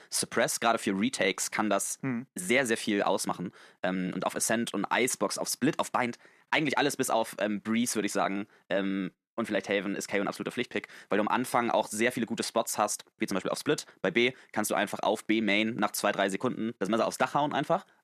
Suppress. Gerade für Retakes kann das mhm. sehr, sehr viel ausmachen. Ähm, und auf Ascent und Icebox, auf Split, auf Bind. Eigentlich alles bis auf ähm, Breeze würde ich sagen. Ähm, und vielleicht Haven ist Kayo ein absoluter Pflichtpick, weil du am Anfang auch sehr viele gute Spots hast. Wie zum Beispiel auf Split. Bei B kannst du einfach auf B-Main nach zwei, drei Sekunden das Messer aufs Dach hauen einfach.